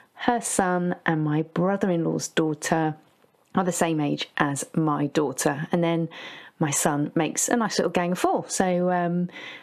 her son and my brother in law's daughter are the same age as my daughter. And then my son makes a nice little gang of four. So, um,